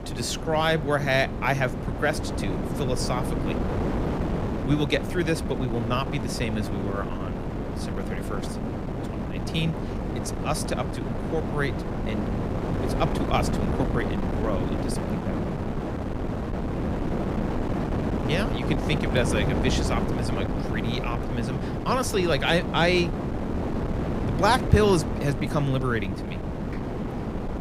to describe where i have progressed to philosophically we will get through this but we will not be the same as we were on december 31st 2019 it's us to up to incorporate and it's up to us to incorporate and grow into something better yeah you could think of it as like a vicious optimism a gritty optimism honestly like i i the black pill is, has become liberating to me